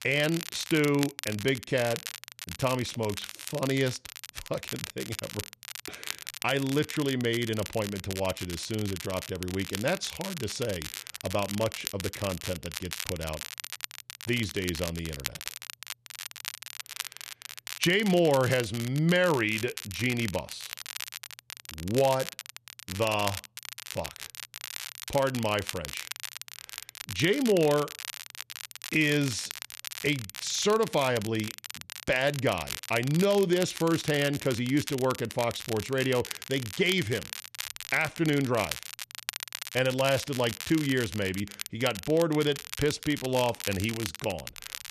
and Stu and Big Cat and Tommy Smoke's funniest fucking thing ever. I literally made an appointment to watch it as soon as it dropped every week. And that's hard to say about much of the content that gets put out these days on the internet. Jay Moore has married Jeannie Buss. What? The fuck. Pardon my French. Jay Moore is a certifiably bad guy. I know this firsthand because he used to work at Fox Sports Radio. They gave him afternoon drive and it lasted like two years, maybe. He got bored with it, pissed people off, and he was gone.